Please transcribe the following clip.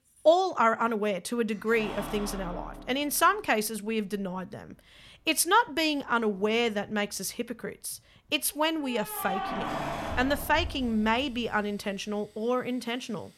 all are unaware to a degree of things in our life, and in some cases, we have denied them. It's not being unaware that makes us hypocrites, it's when we are faking it, and the faking may be unintentional or intentional.